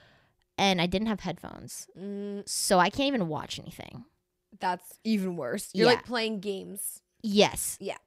and i didn't have headphones mm. so i can't even watch anything that's even worse yeah. you're like playing games yes